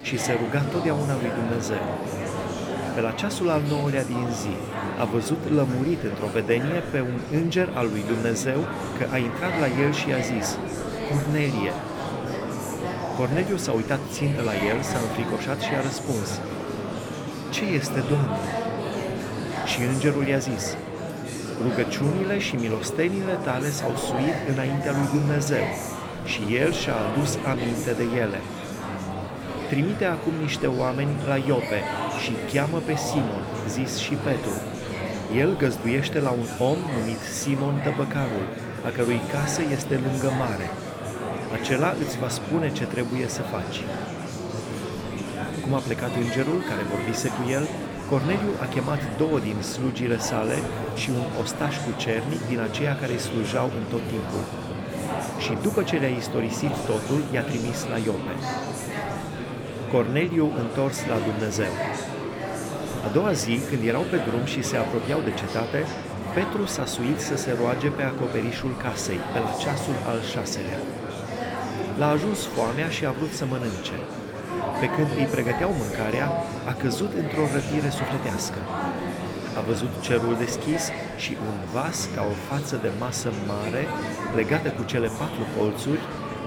și se ruga totdeauna lui Dumnezeu. Pe la ceasul al nouălea din zi a văzut lămurit într-o vedenie pe un înger al lui Dumnezeu că a intrat la el și a zis, Cornelie. Corneliu s-a uitat țintă la el, s-a înfricoșat și a răspuns, Ce este, Doamne? Și îngerul i-a zis, Rugăciunile și milostenile tale s-au suit înaintea lui Dumnezeu și el și-a adus aminte de ele. Trimite acum niște oameni la Iope și cheamă pe Simon, zis și Petru. El găzduiește la un om numit Simon Tăbăcarul, a cărui casă este lângă mare. Acela îți va spune ce trebuie să faci. Cum a plecat îngerul care vorbise cu el, Corneliu a chemat două din slugile sale și un ostaș cu cernic din aceia care îi slujau în tot timpul. Și după ce le-a istorisit totul, i-a trimis la Iope. Corneliu întors la Dumnezeu. A doua zi, când erau pe drum și se apropiau de cetate, Petru s-a suit să se roage pe acoperișul casei, pe la ceasul al șaselea l-a ajuns foamea și a vrut să mănânce. Pe când îi pregăteau mâncarea, a căzut într-o răpire sufletească. A văzut cerul deschis și un vas ca o față de masă mare, legată cu cele patru colțuri,